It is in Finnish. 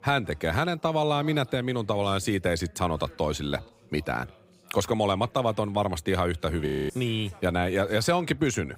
hän tekee hänen tavallaan ja minä teen minun tavallaan, ja siitä ei sitten sanota toisille mitään. Koska molemmat tavat on varmasti ihan yhtä hyviä. Niin. Ja, näin, ja, ja se onkin pysynyt.